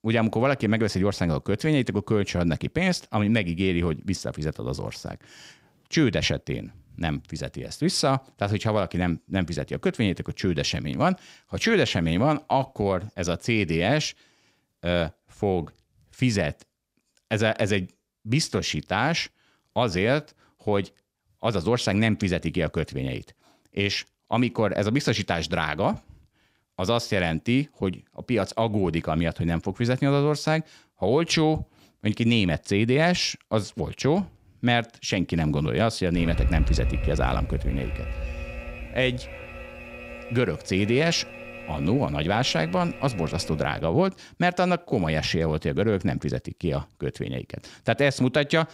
Ugye, amikor valaki megveszi egy országgal a kötvényeit, akkor ad neki pénzt, ami megígéri, hogy visszafizet az ország. Csőd esetén nem fizeti ezt vissza, tehát ha valaki nem, nem fizeti a kötvényét, akkor csőd esemény van. Ha csőd esemény van, akkor ez a CDS ö, fog fizet, ez, a, ez egy biztosítás azért, hogy az az ország nem fizeti ki a kötvényeit. És amikor ez a biztosítás drága, az azt jelenti, hogy a piac agódik amiatt, hogy nem fog fizetni az ország. Ha olcsó, mondjuk egy német CDS, az olcsó, mert senki nem gondolja azt, hogy a németek nem fizetik ki az államkötvényeiket. Egy görög CDS, annó a nagyválságban, az borzasztó drága volt, mert annak komoly esélye volt, hogy a görögök nem fizetik ki a kötvényeiket. Tehát ezt mutatja,